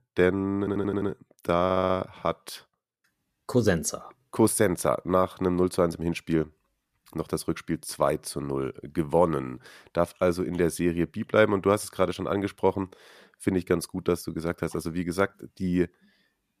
Denn da hat Cosenza. Cosenza nach einem 0 zu 1 im Hinspiel noch das Rückspiel 2 zu 0 gewonnen. Darf also in der Serie B bleiben. Und du hast es gerade schon angesprochen, finde ich ganz gut, dass du gesagt hast. Also wie gesagt, die